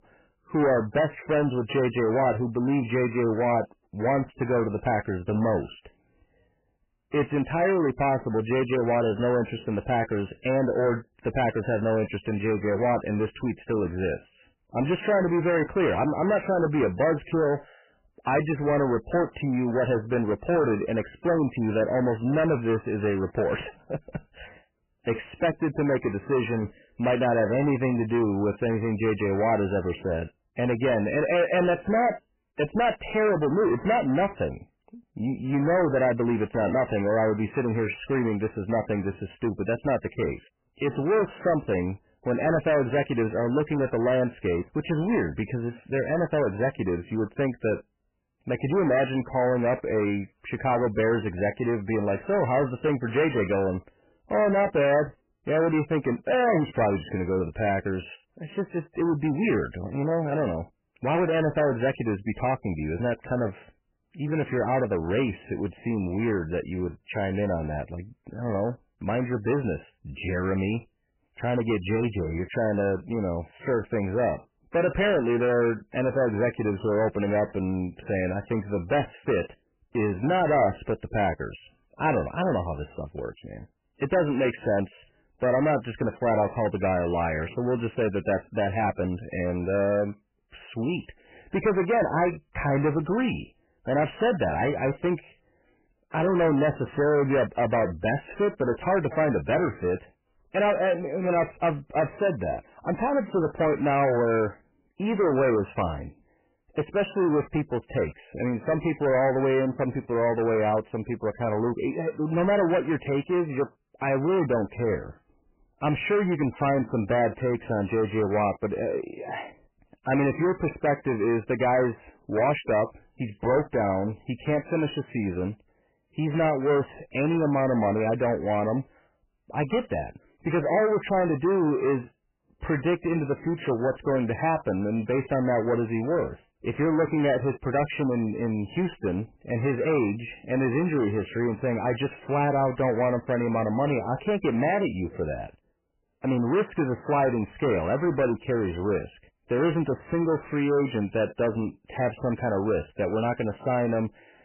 who are best friends with JJ Watt, who believe JJ Watt wants to go to the Packers the most. It's entirely possible J.J. Watt has no interest in the Packers and or the Packers have no interest in JJ Watt, and this tweet still exists. I'm just trying to be very clear. I'm, I'm not trying to be a buzzkill. I just want to report to you what has been reported and explain to you that almost none of this is a report. expected to make a decision might not have anything to do with anything JJ Watt has ever said. And again, and, and and that's not it's not terrible news. It's not nothing. You you know that I believe it's not nothing or I would be sitting here screaming this is nothing, this is stupid. That's not the case. It's worth something when NFL executives are looking at the landscape, which is weird because if they're NFL executives, you would think that like could you imagine calling up a Chicago Bears executive being like, "So, how's the thing for JJ going?" Oh, not bad. Yeah, what are you thinking? Eh, he's probably just going to go to the Packers. It's just, it, it would be weird. You know, I don't know. Why would NFL executives be talking to you? Isn't that kind of, even if you're out of the race, it would seem weird that you would chime in on that? Like, I don't know. Mind your business, Jeremy. Trying to get JJ. You're trying to, you know, stir things up. But apparently, there are NFL executives who are opening up and saying, I think the best fit is not us, but the Packers. I don't know. I don't know how this stuff works, man. It doesn't make sense, but I'm not just going to flat out call the guy a liar. So we'll just say that that, that happened and uh, sweet. Because again, I kind of agree. And I've said that. I, I think I don't know necessarily be about best fit, but it's hard to find a better fit. And I, I mean, I've, I've, I've said that. I'm kind of to the point now where either way is fine, especially with people's takes. I mean, some people are all the way in, some people are all the way out, some people are kind of loop. No matter what your take is, you're. I really don't care. I'm sure you can find some bad takes on JJ Watt, but uh, I mean, if your perspective is the guy's washed up, he's broke down, he can't finish a season, he's not worth any amount of money, I don't want him. I get that. Because all we're trying to do is. Predict into the future what's going to happen, and based on that, what is he worth? If you're looking at his production in, in Houston and his age and his injury history and saying, I just flat out don't want him for any amount of money, I can't get mad at you for that. I mean, risk is a sliding scale. Everybody carries risk. There isn't a single free agent that doesn't have some kind of risk, that we're not going to sign them,